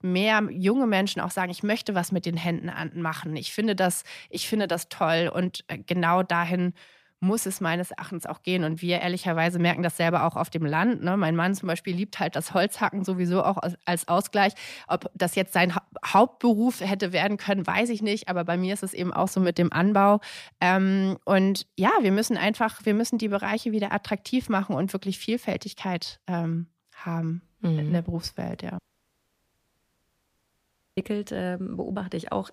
mehr junge Menschen auch sagen: Ich möchte was mit den Händen machen. Ich finde das, ich finde das toll. Und äh, genau dahin. Muss es meines Erachtens auch gehen. Und wir ehrlicherweise merken das selber auch auf dem Land. Ne? Mein Mann zum Beispiel liebt halt das Holzhacken sowieso auch als Ausgleich. Ob das jetzt sein Hauptberuf hätte werden können, weiß ich nicht. Aber bei mir ist es eben auch so mit dem Anbau. Und ja, wir müssen einfach, wir müssen die Bereiche wieder attraktiv machen und wirklich Vielfältigkeit haben mhm. in der Berufswelt, ja. entwickelt, beobachte ich auch